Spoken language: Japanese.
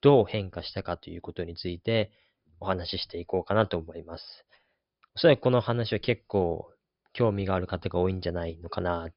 う変化したかということについてお話ししていこうかなと思いますおそらくこの話は結構興味がある方が多いんじゃないのかな